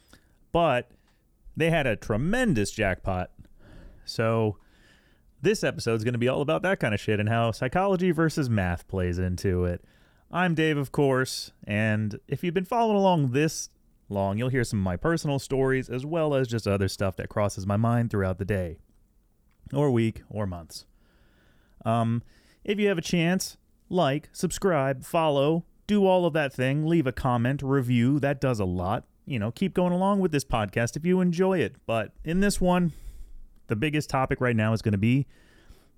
But they had a tremendous jackpot. So. This episode is going to be all about that kind of shit and how psychology versus math plays into it. I'm Dave, of course, and if you've been following along this long, you'll hear some of my personal stories as well as just other stuff that crosses my mind throughout the day, or week, or months. Um, if you have a chance, like, subscribe, follow, do all of that thing, leave a comment, review. That does a lot. You know, keep going along with this podcast if you enjoy it. But in this one, the biggest topic right now is going to be